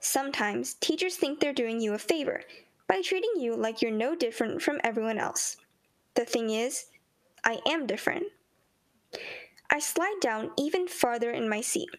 Sometimes teachers think they're doing you a favor by treating you like you're no different from everyone else. The thing is, I am different. I slide down even farther in my seat,